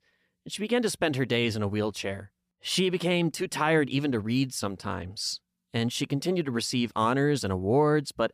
and she began to spend her days in a wheelchair. She became too tired even to read sometimes. And she continued to receive honors and awards, but